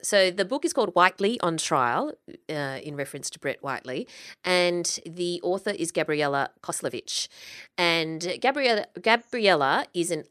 So, the book is called Whiteley on Trial, uh, in reference to Brett Whiteley, and the author is Gabriella Koslovich. And Gabriella, Gabriella is an